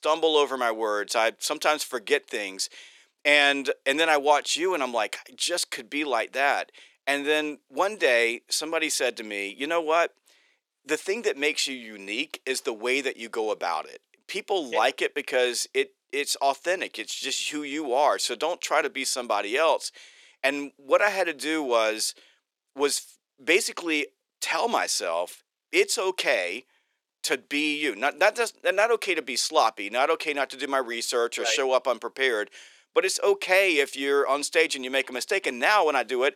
over my words i sometimes forget things and and then i watch you and i'm like i just could be like that and then one day somebody said to me you know what the thing that makes you unique is the way that you go about it people yeah. like it because it it's authentic it's just who you are so don't try to be somebody else and what i had to do was was basically tell myself it's okay to be you not, not, just, not okay to be sloppy not okay not to do my research or right. show up unprepared but it's okay if you're on stage and you make a mistake and now when i do it